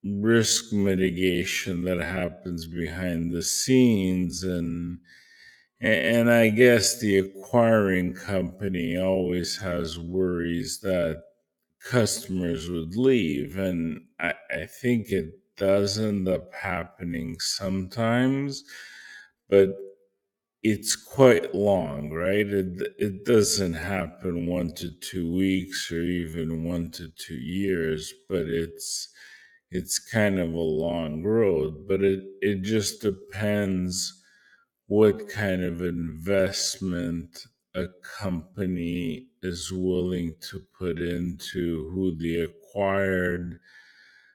risk mitigation that happens behind the scenes and and i guess the acquiring company always has worries that customers would leave and i, I think it does end up happening sometimes but it's quite long right it, it doesn't happen one to two weeks or even one to two years but it's it's kind of a long road but it, it just depends what kind of investment a company is willing to put into who they acquired, uh,